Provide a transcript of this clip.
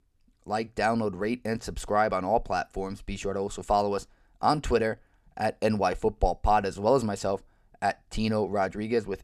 like download rate and subscribe on all platforms be sure to also follow us on twitter at nyfootballpod as well as myself at tino rodriguez with